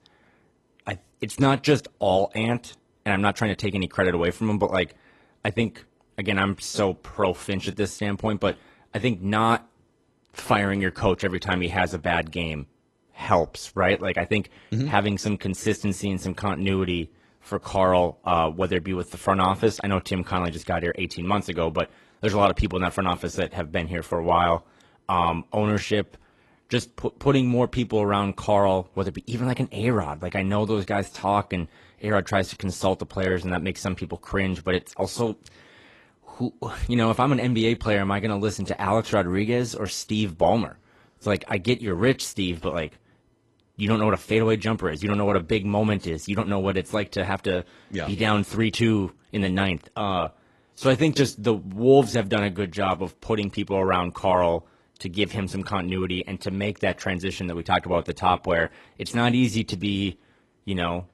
I, it's not just all Ant, and I'm not trying to take any credit away from him, but like I think, again, I'm so pro Finch at this standpoint, but I think not firing your coach every time he has a bad game helps, right? Like I think mm-hmm. having some consistency and some continuity. For Carl, uh, whether it be with the front office. I know Tim Connolly just got here 18 months ago, but there's a lot of people in that front office that have been here for a while. Um, ownership, just pu- putting more people around Carl, whether it be even like an A Rod. Like, I know those guys talk and A Rod tries to consult the players, and that makes some people cringe, but it's also who, you know, if I'm an NBA player, am I going to listen to Alex Rodriguez or Steve Ballmer? It's like, I get you're rich, Steve, but like, you don't know what a fadeaway jumper is. You don't know what a big moment is. You don't know what it's like to have to yeah. be down 3 2 in the ninth. Uh, so I think just the Wolves have done a good job of putting people around Carl to give him some continuity and to make that transition that we talked about at the top, where it's not easy to be, you know,